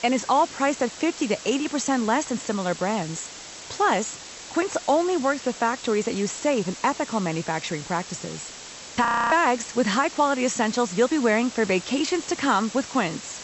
And is all priced at fifty to eighty percent less than similar brands. Plus, Quince only works with factories that use safe and ethical manufacturing practices. Pack bags with high-quality essentials you'll be wearing for vacations to come with Quince.